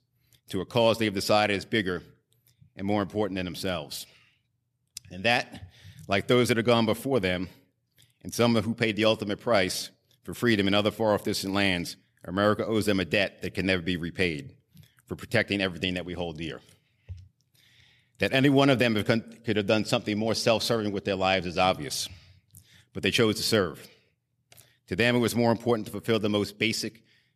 to a cause they have decided is bigger and more important than themselves. And that, like those that have gone before them, and some who paid the ultimate price for freedom in other far-off distant lands, America owes them a debt that can never be repaid for protecting everything that we hold dear. That any one of them could have done something more self serving with their lives is obvious, but they chose to serve. To them, it was more important to fulfill the most basic